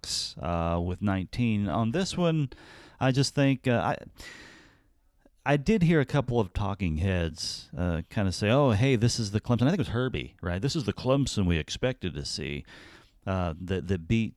uh, with 19. And on this one, I just think uh, I I did hear a couple of talking heads uh, kind of say, "Oh, hey, this is the Clemson." I think it was Herbie, right? This is the Clemson we expected to see uh, that, that beat